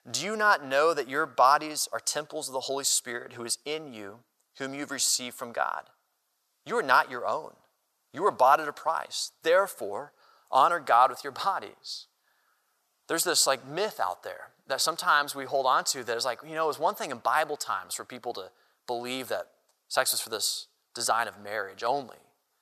Do you not know that your bodies are temples of the Holy Spirit who is in you, whom you've received from God? You are not your own. You were bought at a price. Therefore, honor God with your bodies. There's this like myth out there that sometimes we hold on to that is like, you know, it was one thing in Bible times for people to believe that sex is for this design of marriage only.